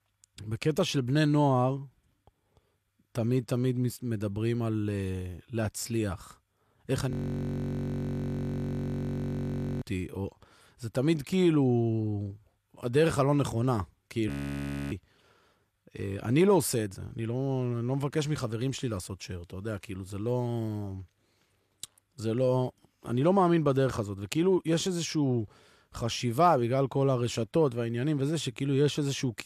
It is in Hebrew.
בקטע של בני נוער תמיד תמיד מדברים על להצליח, איך אני אותי, או... זה תמיד כאילו... הדרך הלא נכונה. כאילו, Uh, אני לא עושה את זה, אני לא, אני לא מבקש מחברים שלי לעשות שייר, אתה יודע, כאילו, זה לא... זה לא... אני לא מאמין בדרך הזאת, וכאילו, יש איזושהי חשיבה בגלל כל הרשתות והעניינים וזה, שכאילו יש איזשהו